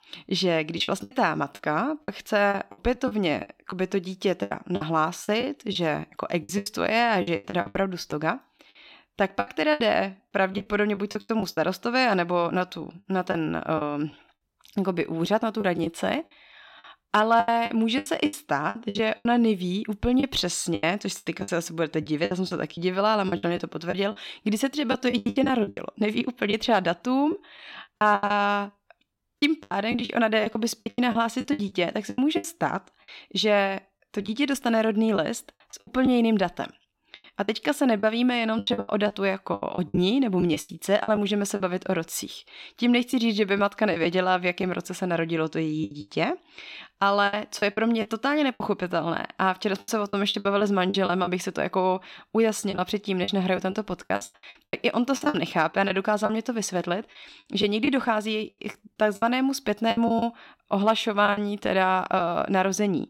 že když vlastně ta matka pak chce opětovně to dítě teda nahlásit, že jako existuje a že je teda opravdu stoga, tak pak teda jde pravděpodobně buď to k tomu starostovi anebo na, tu, na ten um, úřad, na tu radnici, ale může se i stát, že ona neví úplně přesně, což se teďka se asi budete divit, já jsem se taky divila, ale manžel mě to potvrdil, kdy se třeba to i dítě narodilo. Neví úplně třeba datum a tím pádem, když ona jde jakoby zpětně nahlásit to dítě, tak se může stát, že to dítě dostane rodný list s úplně jiným datem. A teďka se nebavíme jenom třeba o datu jako o dní nebo měsíce, ale můžeme se bavit o rocích. Tím nechci říct, že by matka nevěděla, v jakém roce se narodilo to její dítě, ale co je pro mě totálně nepochopitelné, a včera jsme se o tom ještě bavili s manželem, abych se to jako ujasnila předtím, než nahraju tento podcast, tak i on to sám nechápe a nedokázal mě to vysvětlit, že někdy dochází k takzvanému zpětnému ohlašování teda uh, narození